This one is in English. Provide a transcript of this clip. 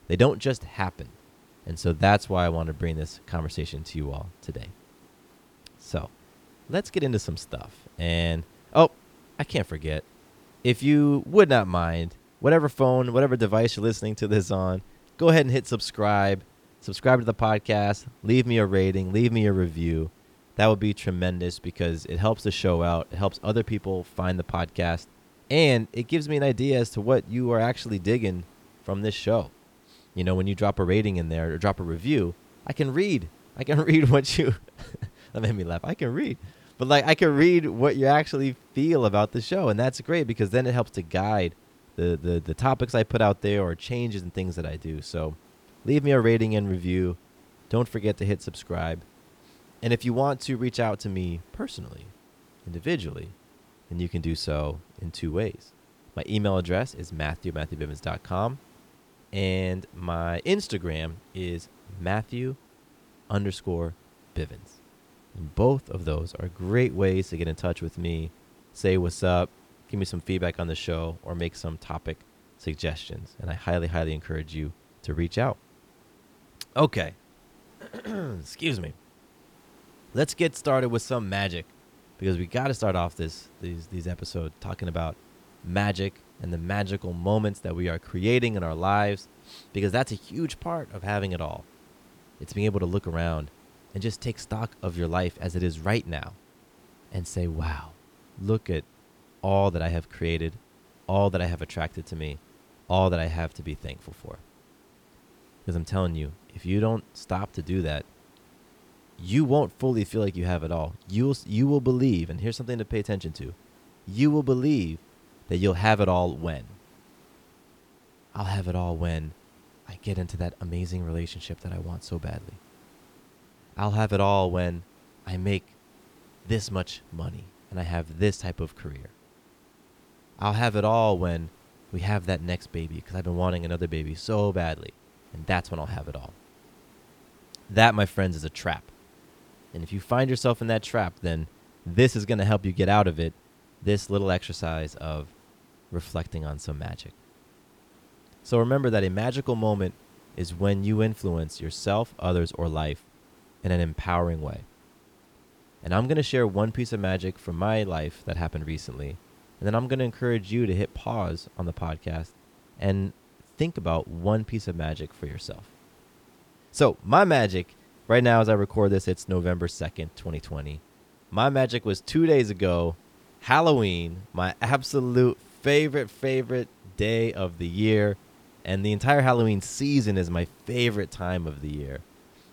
they don't just happen and so that's why i want to bring this conversation to you all today so let's get into some stuff and oh i can't forget if you would not mind whatever phone whatever device you're listening to this on go ahead and hit subscribe subscribe to the podcast leave me a rating leave me a review that would be tremendous because it helps the show out it helps other people find the podcast and it gives me an idea as to what you are actually digging from this show you know when you drop a rating in there or drop a review i can read i can read what you that made me laugh i can read but like I can read what you actually feel about the show, and that's great because then it helps to guide the the, the topics I put out there or changes and things that I do. So leave me a rating and review. Don't forget to hit subscribe. And if you want to reach out to me personally, individually, then you can do so in two ways. My email address is MatthewMatthewBivens.com, and my Instagram is Matthew underscore Bivens. And both of those are great ways to get in touch with me, say what's up, give me some feedback on the show, or make some topic suggestions. And I highly, highly encourage you to reach out. Okay. Excuse me. Let's get started with some magic. Because we gotta start off this, these, these episodes talking about magic and the magical moments that we are creating in our lives. Because that's a huge part of having it all. It's being able to look around. And just take stock of your life as it is right now and say, wow, look at all that I have created, all that I have attracted to me, all that I have to be thankful for. Because I'm telling you, if you don't stop to do that, you won't fully feel like you have it all. You'll, you will believe, and here's something to pay attention to you will believe that you'll have it all when. I'll have it all when I get into that amazing relationship that I want so badly. I'll have it all when I make this much money and I have this type of career. I'll have it all when we have that next baby because I've been wanting another baby so badly, and that's when I'll have it all. That, my friends, is a trap. And if you find yourself in that trap, then this is going to help you get out of it this little exercise of reflecting on some magic. So remember that a magical moment is when you influence yourself, others, or life. In an empowering way. And I'm gonna share one piece of magic from my life that happened recently. And then I'm gonna encourage you to hit pause on the podcast and think about one piece of magic for yourself. So, my magic right now, as I record this, it's November 2nd, 2020. My magic was two days ago, Halloween, my absolute favorite, favorite day of the year. And the entire Halloween season is my favorite time of the year.